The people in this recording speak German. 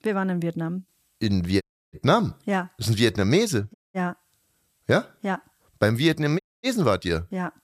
Wir waren in Vietnam. In Vietnam? Ja. Sind Vietnamesen? Ja. Ja? Ja. Beim Vietnamesen wart ihr?